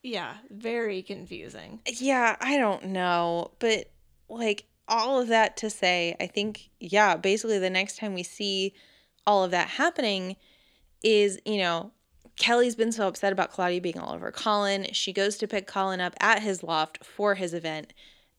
yeah, very confusing. Yeah, I don't know, but. Like all of that to say, I think, yeah, basically the next time we see all of that happening is, you know, Kelly's been so upset about Claudia being all over Colin. She goes to pick Colin up at his loft for his event.